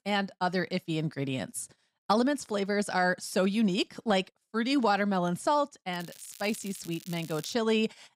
and other iffy ingredients. Element's flavors are so unique, like fruity watermelon salt and spicy sweet mango chili.